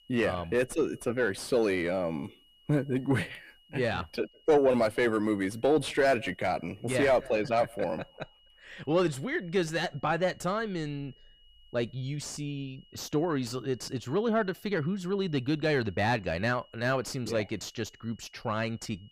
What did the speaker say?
yeah, um, it's a it's a very silly um yeah to quote well, one of my favorite movies, bold strategy, Cotton. We'll yeah. see how it plays out for him. Well, it's weird because that by that time in like you see stories, it's it's really hard to figure out who's really the good guy or the bad guy. Now now it seems yeah. like it's just groups trying to